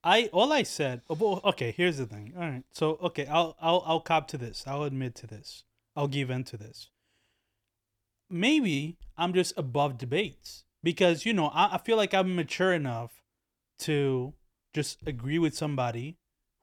i all i said okay here's the thing all right so okay i'll i'll i'll cop to this i'll admit to this i'll give in to this maybe i'm just above debates because you know i, I feel like i'm mature enough to just agree with somebody